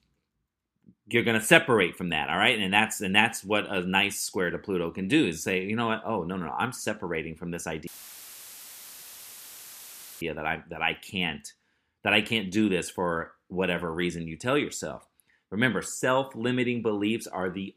you're gonna separate from that, all right? And that's and that's what a nice square to Pluto can do is say, you know what, oh no, no, no, I'm separating from this idea that I that I can't that I can't do this for whatever reason you tell yourself. Remember, self-limiting beliefs are the